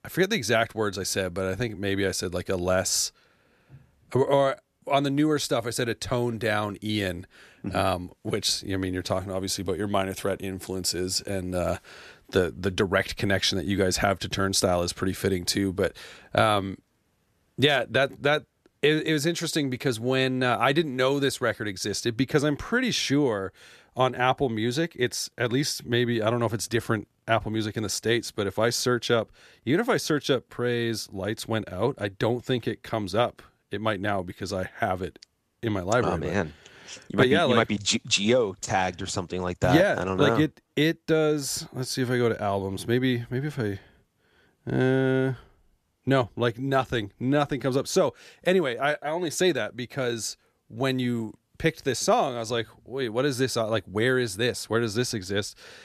i forget the exact words i said but i think maybe i said like a less or, or on the newer stuff i said a tone down ian mm-hmm. um, which i mean you're talking obviously about your minor threat influences and uh, the the direct connection that you guys have to turn style is pretty fitting too but um yeah that that it, it was interesting because when uh, i didn't know this record existed because i'm pretty sure on apple music it's at least maybe i don't know if it's different apple music in the states but if i search up even if i search up praise lights went out i don't think it comes up it might now because i have it in my library oh man but, you might but be yeah, like, geo-tagged or something like that yeah i don't know like it it does let's see if i go to albums maybe maybe if i uh no, like nothing, nothing comes up. So anyway, I, I only say that because when you picked this song, I was like, "Wait, what is this? Like, where is this? Where does this exist?" Yeah.